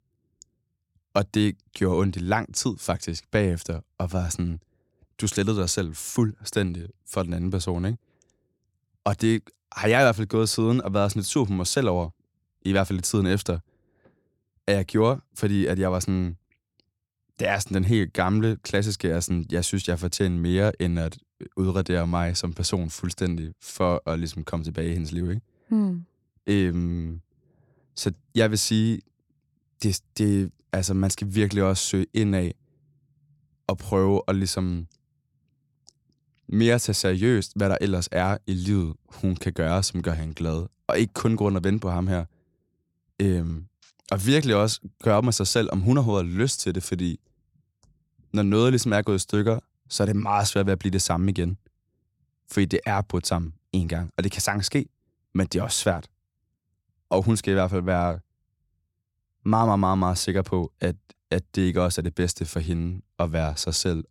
Og det gjorde ondt i lang tid, faktisk, bagefter, og var sådan... Du slettede dig selv fuldstændig for den anden person, ikke? Og det har jeg i hvert fald gået siden og været sådan lidt sur på mig selv over, i hvert fald i tiden efter, at jeg gjorde, fordi at jeg var sådan... Det er sådan den helt gamle, klassiske, sådan jeg synes, jeg fortjener mere, end at udredere mig som person fuldstændig for at ligesom komme tilbage i hendes liv, ikke? Hmm. Øhm, så jeg vil sige, det... det altså, man skal virkelig også søge ind af og prøve at ligesom mere tage seriøst, hvad der ellers er i livet, hun kan gøre, som gør hende glad. Og ikke kun gå rundt og på ham her. Øhm, og virkelig også gøre op med sig selv, om hun har lyst til det, fordi når noget ligesom er gået i stykker, så er det meget svært ved at blive det samme igen. Fordi det er på et sammen en gang. Og det kan sagtens ske, men det er også svært. Og hun skal i hvert fald være meget, meget, meget, meget sikker på, at, at det ikke også er det bedste for hende at være sig selv